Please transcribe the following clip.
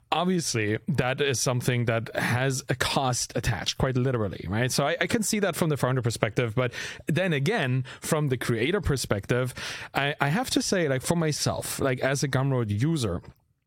Obviously that is something that has a cost attached, quite literally, right? So I, I can see that from the founder perspective, but then again, from the creator perspective, I, I have to say, like for myself, like as a Gumroad user,